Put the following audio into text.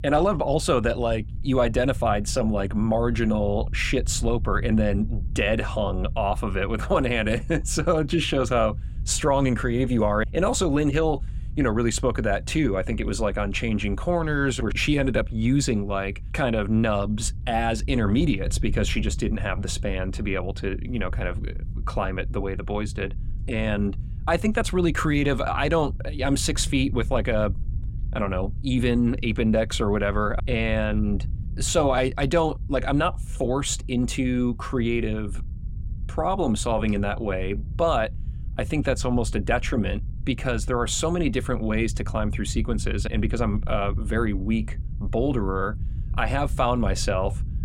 and I love also that like you identified some like marginal shit sloper and then dead hung off of it with one hand. It. So it just shows how strong and creative you are. And also Lynn Hill, you know, really spoke of that too. I think it was like on changing corners where she ended up using like kind of nubs as intermediates because she just didn't have the span to be able to, you know, kind of climb it the way the boys did. And I think that's really creative. I don't I'm six feet with like a, I don't know, even ape index or whatever. And so I I don't like I'm not forced into creative problem solving in that way, but I think that's almost a detriment because there are so many different ways to climb through sequences. And because I'm a very weak boulderer, I have found myself,